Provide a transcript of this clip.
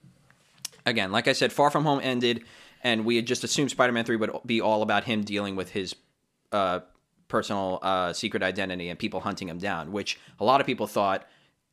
again, like I said, Far From Home ended and we had just assumed Spider-Man 3 would be all about him dealing with his uh, personal uh, secret identity and people hunting him down, which a lot of people thought,